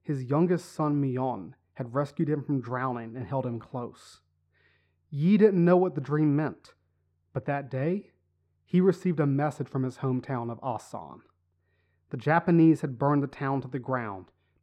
his youngest son myeon had rescued him from drowning and held him close yi didn't know what the dream meant but that day he received a message from his hometown of asan the japanese had burned the town to the ground